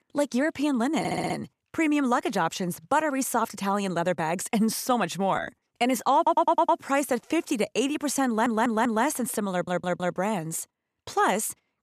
like European linen, premium luggage options, buttery soft Italian leather bags, and so much more. And is all priced at 50 to 80% less than similar brands. Plus,